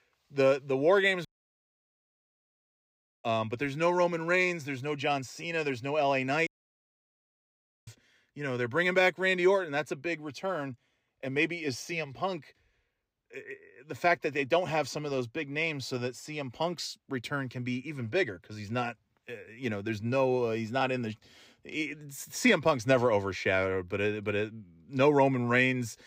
the the War Games Um, but there's no Roman Reigns, there's no John Cena, there's no LA Knight, you know, they're bringing back Randy Orton. That's a big return, and maybe is CM Punk, uh, the fact that they don't have some of those big names, so that CM Punk's return can be even bigger because he's not, uh, you know, there's no, uh, he's not in the, he, CM Punk's never overshadowed, but it, but it, no Roman Reigns